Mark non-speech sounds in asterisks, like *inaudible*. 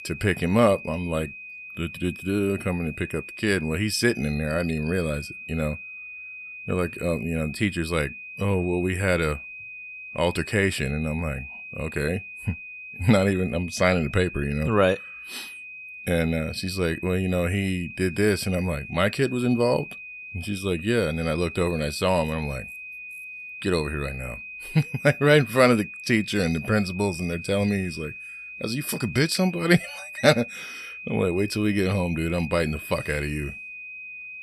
to pick him up i'm like duh, duh, duh, duh, duh, coming to pick up the kid well he's sitting in there i didn't even realize it you know they're like um, you know the teacher's like oh well we had a altercation and i'm like okay not even I'm signing the paper, you know. Right. And uh, she's like, "Well, you know, he did this," and I'm like, "My kid was involved." And she's like, "Yeah." And then I looked over and I saw him, and I'm like, "Get over here right now!" Like *laughs* right in front of the teacher and the principals, and they're telling me he's like, "Has you fucking bit somebody?" *laughs* I'm like, "Wait till we get home, dude. I'm biting the fuck out of you."